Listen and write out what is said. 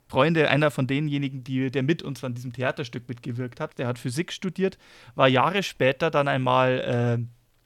Freunde, einer von denjenigen, die, der mit uns an diesem Theaterstück mitgewirkt hat, der hat Physik studiert, war Jahre später dann einmal